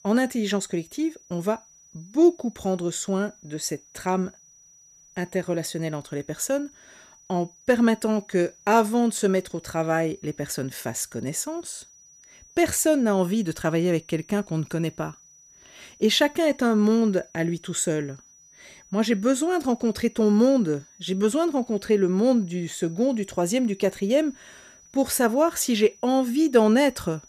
en intelligence collective, on va beaucoup prendre soin de cette trame interrelationnelle entre les personnes. En permettant que avant de se mettre au travail les personnes fassent connaissance personne n'a envie de travailler avec quelqu'un qu'on ne connaît pas et chacun est un monde à lui tout seul moi j'ai besoin de rencontrer ton monde j'ai besoin de rencontrer le monde du second du troisième du quatrième pour savoir si j'ai envie d'en être